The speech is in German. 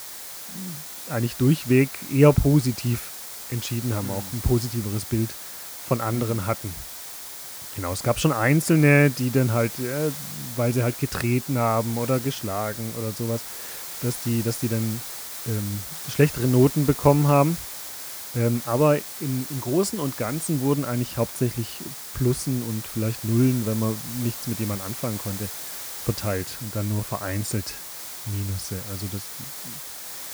durchweg eher positiv entschieden haben, mhm. auch ein positiveres Bild von anderen hatten. Genau, es gab schon Einzelne, die dann halt, ja, weil sie halt getreten haben oder geschlagen oder sowas, dass die, dass die dann ähm, schlechtere Noten bekommen haben. Ähm, aber im, im Großen und Ganzen wurden eigentlich hauptsächlich Plussen und vielleicht Nullen, wenn man nichts mit jemandem anfangen konnte, verteilt und dann nur vereinzelt Minusse. Also das,